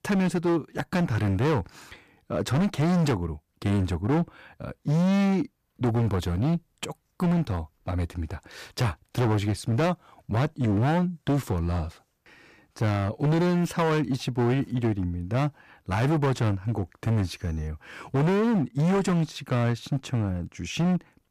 약간 다른데요. 어, 저는 개인적으로 개인적으로 어, 이 녹음 버전이 조금은 더 마음에 듭니다. 자, 들어보시겠습니다. What You Want to For Love. 자, 오늘은 4월 25일 일요일입니다. 라이브 버전 한곡 듣는 시간이에요. 오늘은 이효정 씨가 신청해 주신